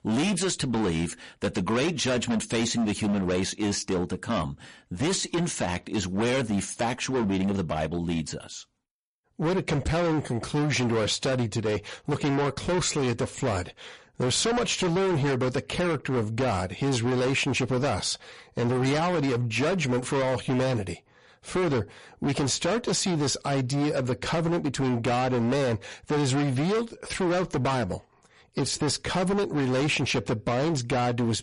leads us to believe that the great judgment facing the human race is still to come. This, in fact, is where the factual reading of the Bible leads us. What a compelling conclusion to our study today, looking more closely at the flood. There's so much to learn here about the character of God, His relationship with us, and the reality of judgment for all humanity. Further, we can start to see this idea of the covenant between God and man that is revealed throughout the Bible. It's this covenant relationship that binds God to His